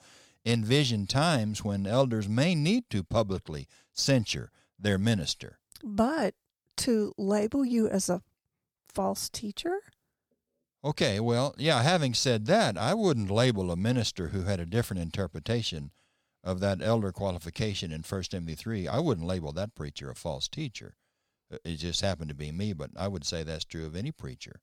envision times when elders may need to publicly censure their minister. But to label you as a false teacher? Okay, well, yeah, having said that, I wouldn't label a minister who had a different interpretation of that elder qualification in first Timothy three. I wouldn't label that preacher a false teacher. It just happened to be me, but I would say that's true of any preacher